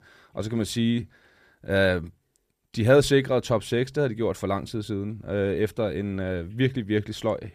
og så kan man sige, øh, de havde sikret top 6, det havde de gjort for lang tid siden, efter en virkelig, virkelig sløj